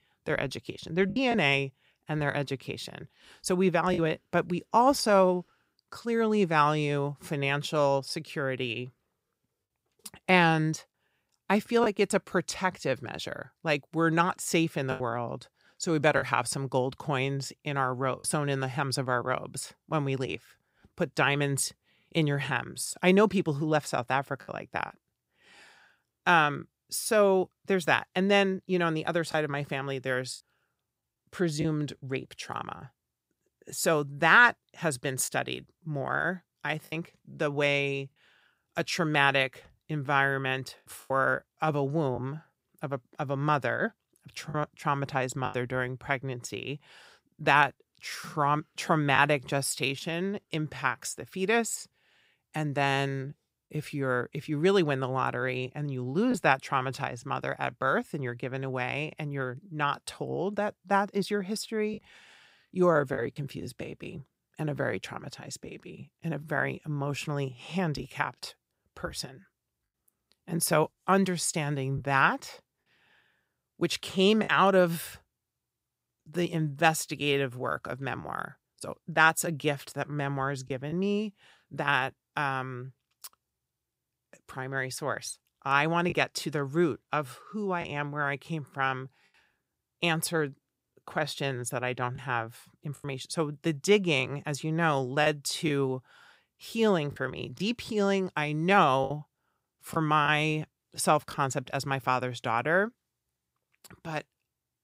Their education. Their DNA. And their education, so we value it. But we also clearly value financial security. And I feel like it's a protective measure. Like we're not safe in the world, so we better have some gold coins in our ro- sewn in the hems of our robes when we leave. Put diamonds in your hems. I know people who left South Africa like that. Um. So there's that. And then you know, on the other side of my family, there's presumed rape trauma. So that has been studied more, I think, the way a traumatic environment for of a womb of a of a mother, a tra- traumatized mother during pregnancy, that tra- traumatic gestation impacts the fetus and then if you're if you really win the lottery and you lose that traumatized mother at birth and you're given away and you're not told that that is your history you are a very confused baby and a very traumatized baby and a very emotionally handicapped person and so understanding that which came out of the investigative work of memoir so that's a gift that memoir has given me that um primary source. I want to get to the root of who I am, where I came from, answer questions that I don't have information. So the digging, as you know, led to healing for me. Deep healing, I know for my self-concept as my father's daughter, but